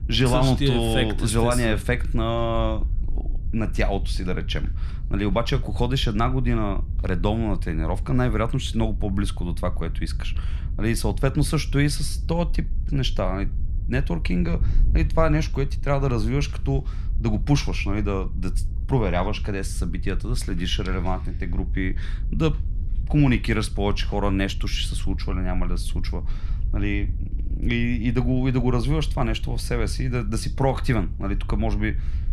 желаното, ефект, желания ефект на, на тялото си, да речем, нали, обаче ако ходиш една година редовно на тренировка, най-вероятно ще си много по-близко до това, което искаш, нали, съответно също и с този тип неща, нали, нетворкинга, нали, това е нещо, което ти трябва да развиваш като да го пушваш, нали, да, да, проверяваш къде са е събитията, да следиш релевантните групи, да комуникираш с повече хора, нещо ще се случва или няма ли да се случва. Нали, и, и, да го, и да го развиваш това нещо в себе си и да, да си проактивен. Нали? Тук може би